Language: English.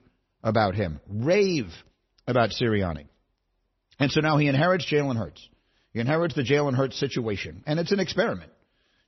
about him, rave about Sirianni. And so now he inherits Jalen Hurts he inherits the Jalen Hurts situation and it's an experiment.